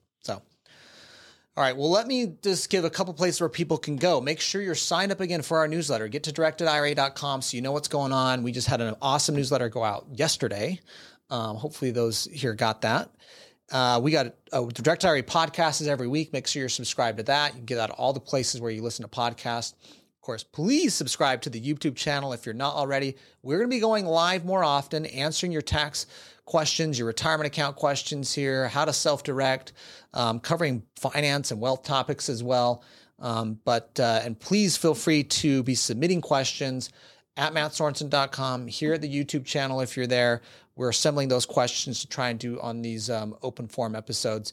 all right well let me just give a couple places where people can go make sure you're signed up again for our newsletter get to directed so you know what's going on we just had an awesome newsletter go out yesterday um, hopefully those here got that uh, we got a uh, directed ira podcast every week make sure you're subscribed to that you can get out of all the places where you listen to podcasts of course please subscribe to the youtube channel if you're not already we're going to be going live more often answering your tax questions, your retirement account questions here, how to self-direct, um, covering finance and wealth topics as well. Um, but, uh, and please feel free to be submitting questions at mattstornton.com here at the YouTube channel. If you're there, we're assembling those questions to try and do on these, um, open forum episodes.